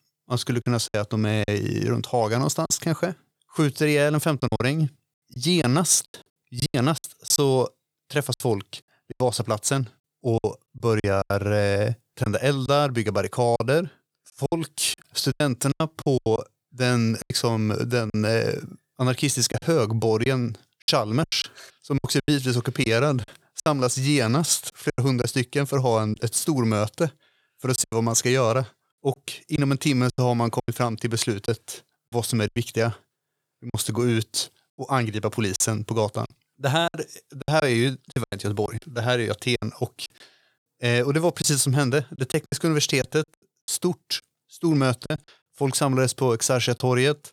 man skulle kunna säga att de är runt Haga någonstans kanske, skjuter ihjäl en 15-åring. Genast, genast så träffas folk vid Vasaplatsen och börjar tända eldar, bygga barrikader folk, studenterna på den, liksom, den eh, anarkistiska högborgen Chalmers som också är bitvis ockuperad samlas genast flera hundra stycken för att ha en, ett stormöte för att se vad man ska göra och inom en timme så har man kommit fram till beslutet vad som är det viktiga. Vi måste gå ut och angripa polisen på gatan. Det här, det här är ju tyvärr inte Göteborg, det här är ju Aten och, eh, och det var precis som hände. Det tekniska universitetet, stort Stormöte, folk samlades på exarsia